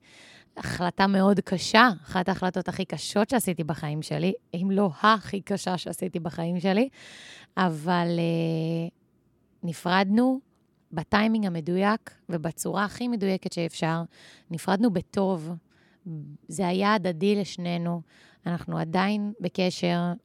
החלטה מאוד קשה, אחת ההחלטות הכי קשות שעשיתי בחיים שלי, אם לא הכי קשה שעשיתי בחיים שלי. אבל אה, נפרדנו בטיימינג המדויק ובצורה הכי מדויקת שאפשר. נפרדנו בטוב. זה היה הדדי לשנינו. אנחנו עדיין בקשר.